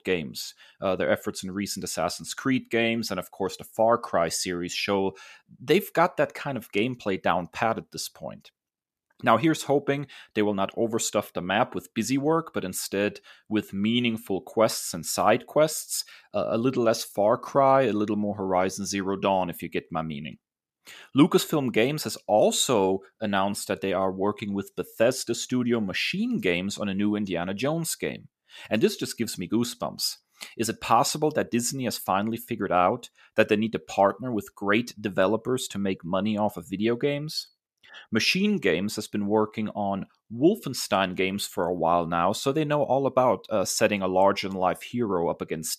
games. Uh, their efforts in recent Assassin's Creed games and, of course, the Far Cry series show they've got that kind of gameplay down pat at this point. Now, here's hoping they will not overstuff the map with busy work, but instead with meaningful quests and side quests. A little less Far Cry, a little more Horizon Zero Dawn, if you get my meaning. Lucasfilm Games has also announced that they are working with Bethesda Studio Machine Games on a new Indiana Jones game. And this just gives me goosebumps. Is it possible that Disney has finally figured out that they need to partner with great developers to make money off of video games? Machine Games has been working on Wolfenstein games for a while now, so they know all about uh, setting a large and life hero up against